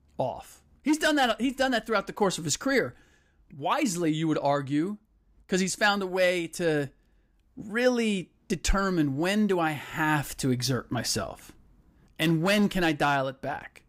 off. He's done that, he's done that throughout the course of his career. Wisely, you would argue, because he's found a way to really determine when do I have to exert myself and when can I dial it back.